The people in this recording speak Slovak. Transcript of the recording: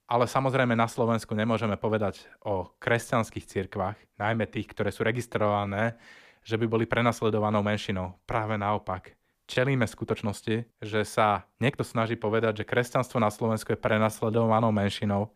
Ale samozrejme na Slovensku nemôžeme povedať o kresťanských cirkvách, najmä tých, ktoré sú registrované, že by boli prenasledovanou menšinou. Práve naopak, čelíme skutočnosti, že sa niekto snaží povedať, že kresťanstvo na Slovensku je prenasledovanou menšinou.